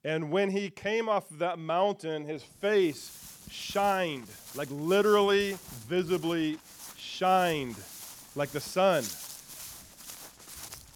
And when he came off of that mountain, his face shined, like literally, visibly shined like the sun